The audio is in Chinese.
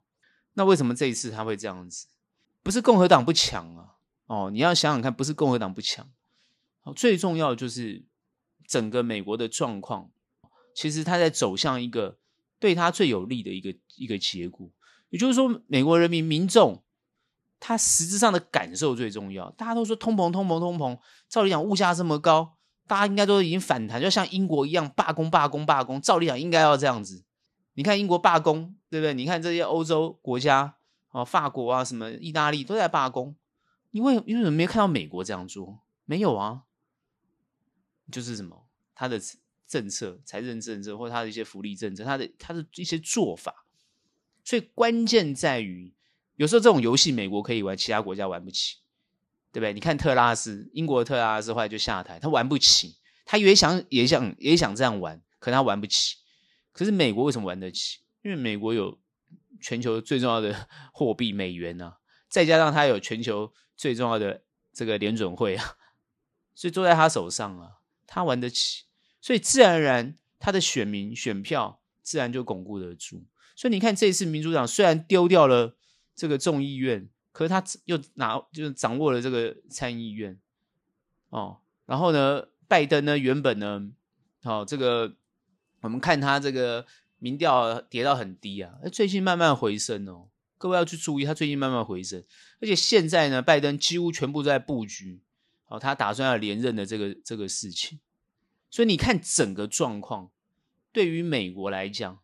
。那为什么这一次他会这样子？不是共和党不强啊！哦，你要想想看，不是共和党不强，最重要的就是整个美国的状况，其实他在走向一个对他最有利的一个一个结果。也就是说，美国人民民众他实质上的感受最重要。大家都说通膨，通膨，通膨。照理讲，物价这么高，大家应该都已经反弹，就像英国一样罢工，罢工，罢工。照理讲，应该要这样子。你看英国罢工，对不对？你看这些欧洲国家啊，法国啊，什么意大利都在罢工。你为你什么没有看到美国这样做？没有啊，就是什么他的政策、财政政策，或他的一些福利政策，他的他的一些做法。所以关键在于，有时候这种游戏，美国可以玩，其他国家玩不起，对不对？你看特拉斯，英国特拉斯坏就下台，他玩不起。他也想也想也想这样玩，可他玩不起。可是美国为什么玩得起？因为美国有全球最重要的货币美元啊，再加上他有全球最重要的这个联准会啊，所以坐在他手上啊，他玩得起，所以自然而然他的选民选票自然就巩固得住。所以你看这一次民主党虽然丢掉了这个众议院，可是他又拿就是掌握了这个参议院哦。然后呢，拜登呢原本呢，哦这个。我们看他这个民调跌到很低啊，最近慢慢回升哦。各位要去注意，他最近慢慢回升，而且现在呢，拜登几乎全部都在布局哦，他打算要连任的这个这个事情。所以你看整个状况，对于美国来讲